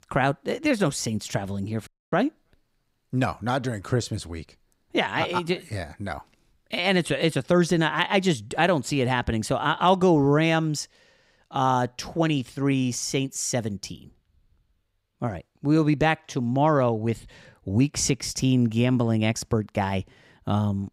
crowd. There's no Saints traveling here for right? No, not during Christmas week. Yeah. I, I, I, yeah, no. And it's a, it's a Thursday night. I, I just I don't see it happening. So I, I'll go Rams uh, 23, Saints 17. All right, we'll be back tomorrow with Week 16 Gambling Expert Guy. Um,